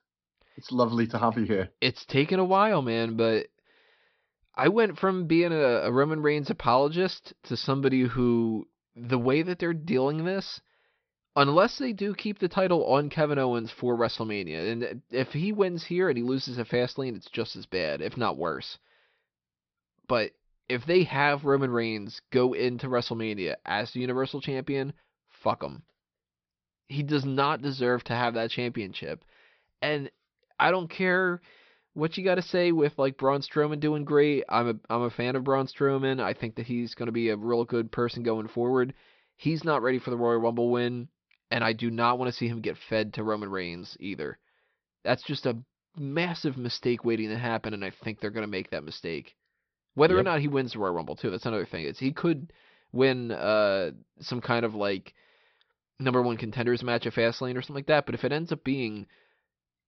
It's lovely to have you here. It's taken a while, man, but I went from being a Roman Reigns apologist to somebody who the way that they're dealing this. Unless they do keep the title on Kevin Owens for WrestleMania, and if he wins here and he loses at Fastlane, it's just as bad, if not worse. But if they have Roman Reigns go into WrestleMania as the Universal Champion, fuck him. He does not deserve to have that championship, and I don't care what you got to say with like Braun Strowman doing great. I'm a I'm a fan of Braun Strowman. I think that he's going to be a real good person going forward. He's not ready for the Royal Rumble win. And I do not want to see him get fed to Roman Reigns either. That's just a massive mistake waiting to happen. And I think they're going to make that mistake. Whether yep. or not he wins the Royal Rumble, too, that's another thing. It's he could win uh, some kind of like number one contenders match at Fastlane or something like that. But if it ends up being